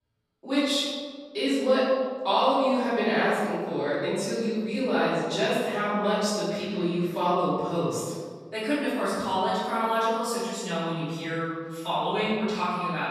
which is what all of you have been asking for until you realize just how much the people you follow post. They couldn't of course call it chronological so just know when you hear following we're talking about